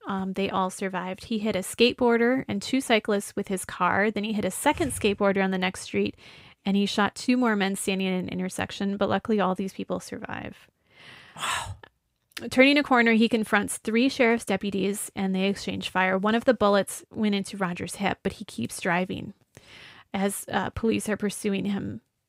Um, they all survived. He hit a skateboarder and two cyclists with his car. Then he hit a second skateboarder on the next street and he shot two more men standing in an intersection. But luckily, all these people survive. Wow. Turning a corner, he confronts three sheriff's deputies and they exchange fire. One of the bullets went into Roger's hip, but he keeps driving as uh, police are pursuing him.